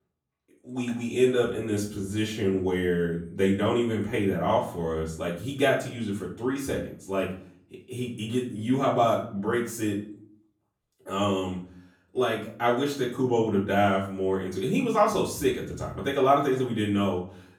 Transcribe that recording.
we we end up in this position where they don't even pay that off for us like he got to use it for three seconds like he, he get you how breaks it um like i wish that kubo would have dived more into it and he was also sick at the time i think a lot of things that we didn't know